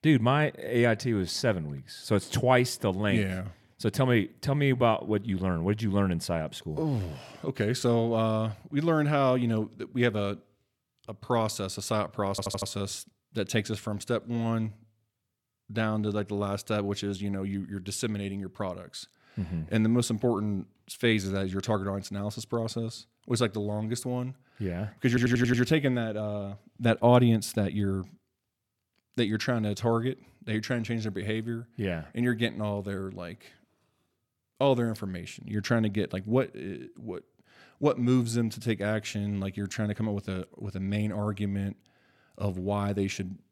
Dude, my AIT was 7 weeks. So it's twice the length. Yeah. So tell me tell me about what you learned what did you learn in PSYOP school oh, Okay so uh, we learned how you know we have a a process a PSYOP process that takes us from step 1 down to like the last step which is you know you, you're disseminating your products mm-hmm. and the most important phase that is as your target audience analysis process was like the longest one yeah because you're taking that uh that audience that you're that you're trying to target that you're trying to change their behavior yeah and you're getting all their like all their information. You're trying to get like what, what, what moves them to take action. Like you're trying to come up with a with a main argument of why they should